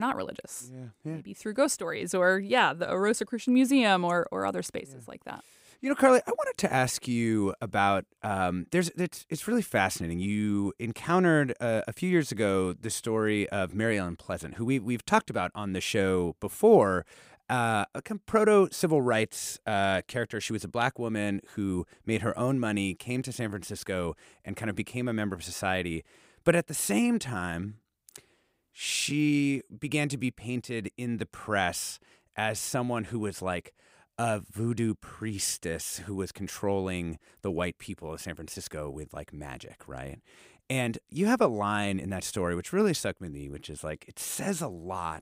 not religious yeah. maybe yeah. through ghost stories or yeah the Christian museum or or other spaces yeah. like that you know carly i wanted to ask you about um, there's it's, it's really fascinating you encountered uh, a few years ago the story of mary ellen pleasant who we, we've talked about on the show before uh, a kind of proto civil rights uh, character. She was a black woman who made her own money, came to San Francisco, and kind of became a member of society. But at the same time, she began to be painted in the press as someone who was like a voodoo priestess who was controlling the white people of San Francisco with like magic, right? And you have a line in that story which really stuck with me, which is like, it says a